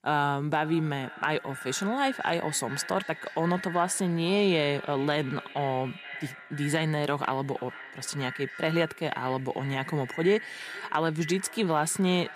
bavíme aj o Fashion Life, aj o Somstore, tak ono to vlastne nie je len o tých dizajnéroch alebo o proste nejakej prehliadke alebo o nejakom obchode, ale vždycky vlastne